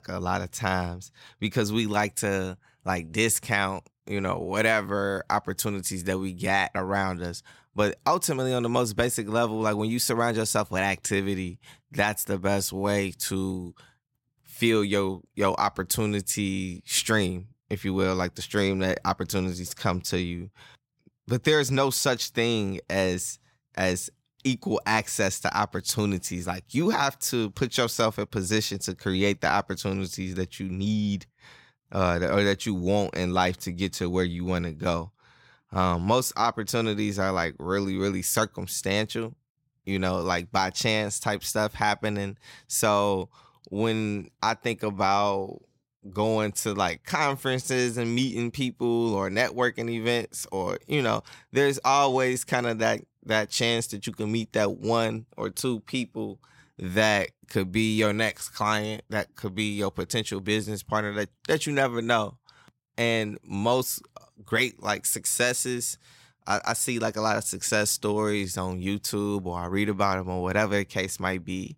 a lot of times because we like to like discount you know whatever opportunities that we get around us but ultimately on the most basic level like when you surround yourself with activity that's the best way to feel your your opportunity stream if you will like the stream that opportunities come to you but there's no such thing as as equal access to opportunities like you have to put yourself in position to create the opportunities that you need uh, or that you want in life to get to where you want to go um most opportunities are like really really circumstantial you know like by chance type stuff happening so when I think about going to like conferences and meeting people or networking events or you know there's always kind of that that chance that you can meet that one or two people that could be your next client that could be your potential business partner that, that you never know and most great like successes I, I see like a lot of success stories on youtube or i read about them or whatever the case might be